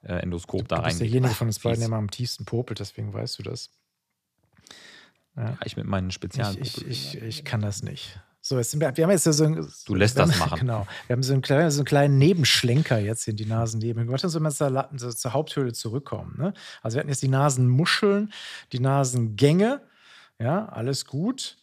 äh, Endoskop da, da reingeht. Du bist derjenige von uns beiden, der immer am tiefsten popelt, deswegen weißt du das. Ja. Ja, ich mit meinen speziellen. Ich, ich, ich, ich kann das nicht. So, jetzt sind wir, wir haben jetzt so ein, Du lässt so ein, das machen. genau Wir haben so einen kleinen, so einen kleinen Nebenschlenker jetzt in die Nasen Warte Warte, wenn wir zur, zur Haupthöhle zurückkommen, ne? Also wir hatten jetzt die Nasenmuscheln, die Nasengänge. Ja, alles gut.